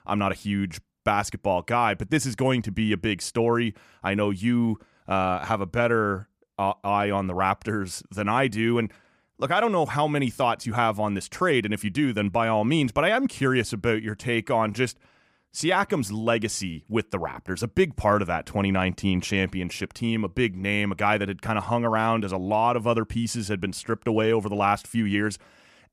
I'm not a huge basketball guy, but this is going to be a big story. I know you uh, have a better eye on the Raptors than I do, and look, I don't know how many thoughts you have on this trade, and if you do, then by all means. But I am curious about your take on just. Siakam's legacy with the Raptors, a big part of that 2019 championship team, a big name, a guy that had kind of hung around as a lot of other pieces had been stripped away over the last few years.